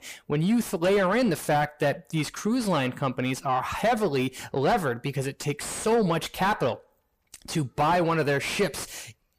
When you layer in the fact that these cruise line companies are heavily levered because it takes so much capital to buy one of their ships.